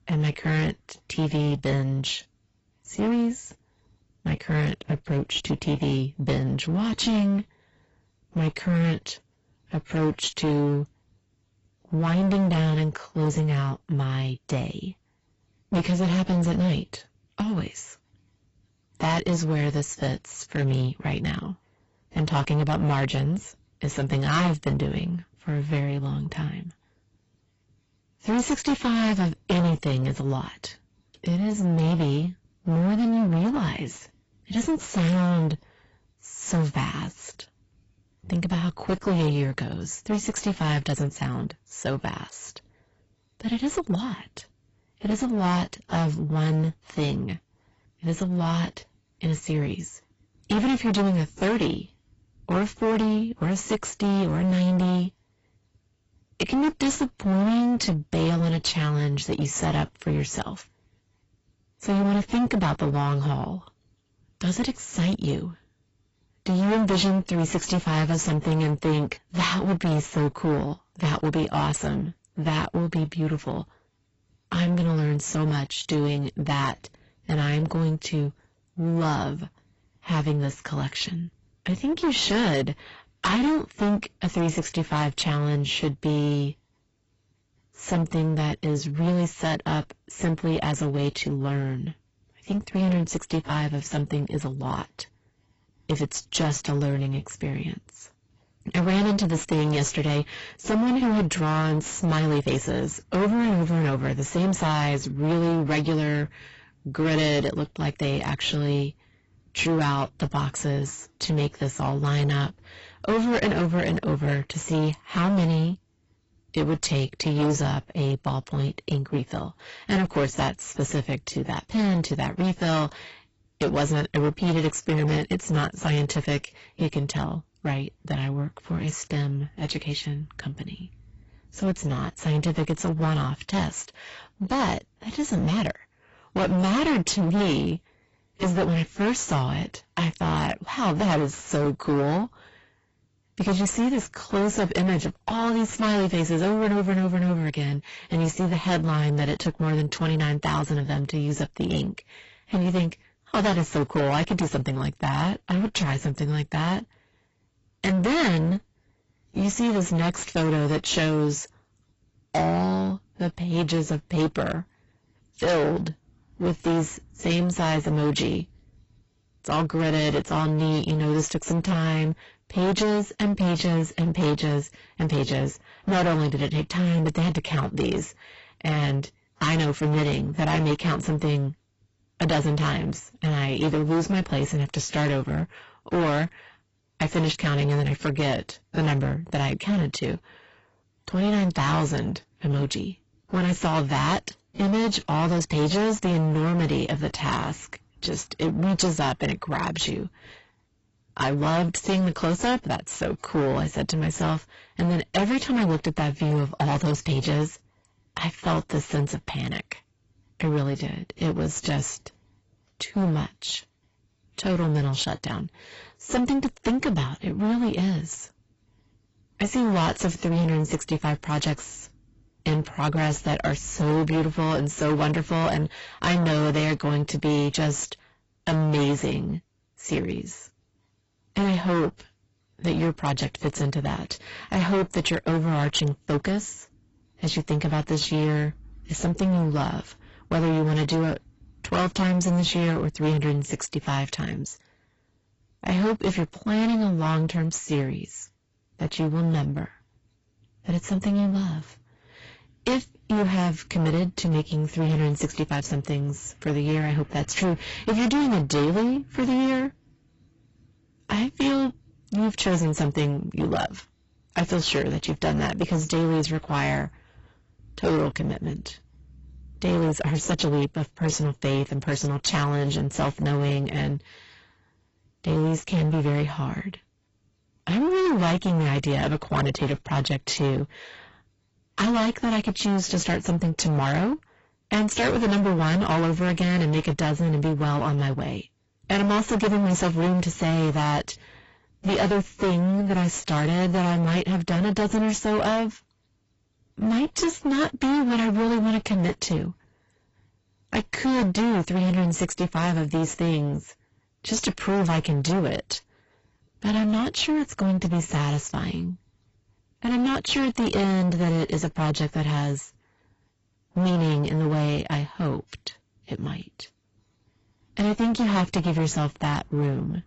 and my current TV binge series, my current approach to TV binge watching, my current approach to. Winding down and closing out my day because it happens at night, always. That is where this fits for me right now. And talking about margins is something I've been doing for a very long time. 365 of anything is a lot, it is maybe more than you realize. It doesn't sound so vast. Think about how quickly a year goes. 365 doesn't sound so vast, but it is a lot. It is a lot of one thing. It is a lot in a series. Even if you're doing a 30 or a 40 or a 60 or a 90, it can be disappointing to bail on a challenge that you set up for yourself. So you want to think about the long haul. Does it excite you? Do you envision 365 of something and think that will be so cool? That will be awesome. That will be beautiful. I'm going to learn so much doing that. And I am going to love having this collection. I think you should. I don't think a 365 challenge should be something that is really set up simply as a way to learn. I think 365 of something is a lot. If it's just a learning experience, I ran into this thing yesterday someone who had drawn smiley faces over and over and over, the same size, really regular, gridded. It looked like they actually drew out the boxes to make this all line up over and over and over to see how many it would take to use up a ballpoint ink refill. And of course, that's specific to that pen, to that refill. It wasn't a repeated experiment. It's not scientific. You can tell, right, that I work for a STEM education company. So it's not scientific. It's a one off test. But that doesn't matter. What mattered to me is that when I first saw it, I thought, wow, that is so cool. Because you see this close up image of all these smiley faces over and over and over and over again. And you see the headline that it took more than 29,000 of them to use up the ink. And you think, Oh, that is so cool. I could do something like that. I would try something like that. And then you see this next photo that shows all the pages of paper filled with these same size emoji. It's all gridded, it's all neat. You know, this took some time. Pages and pages and pages and pages. Not only did it take time, but they had to count these. And I know from knitting that I may count something. A dozen times, and I either lose my place and have to start over, or I finish counting and then I forget the number that I had counted to. 29,000 emoji. When I saw that image, all those pages, the enormity of the task just it reaches up and it grabs you. I loved seeing the close up. That's so cool, I said to myself. And then every time I looked at that view of all those pages, I felt this sense of panic. I really did. It was just too much. Total mental shutdown. Something to think about. It really is. I see lots of 365 projects in progress that are so beautiful and so wonderful. And I know they are going to be just amazing series. And I hope that your project fits into that. I hope that your overarching focus as you think about this year is something you love. Whether you want to do it 12 times in this year or 365 times. I hope if you're planning a long term series that you will number, that it's something you love. If you have committed to making 365 somethings for the year, I hope that's true. If you're doing a daily for the year, I feel you've chosen something you love. I feel sure that you've done that because dailies require total commitment. Dailies are such a leap of personal faith and personal challenge and self knowing, and dailies can be very hard. I'm really liking the idea of a quantitative project too. I like that I could choose to start something tomorrow and start with a number one all over again and make a dozen and be well on my way. And I'm also giving myself room to say that the other thing that I started that I might have done a dozen or so of. Might just not be what I really want to commit to. I could do 365 of these things just to prove I can do it, but I'm not sure it's going to be satisfying. And I'm not sure at the end that it is a project that has meaning in the way I hoped it might. And I think you have to give yourself that room